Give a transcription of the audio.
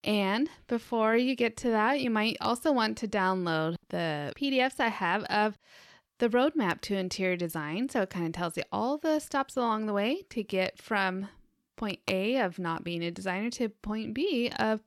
And before you get to that, you might also want to download the PDFs I have of the roadmap to interior design. So it kind of tells you all the stops along the way to get from point A of not being a designer to point B of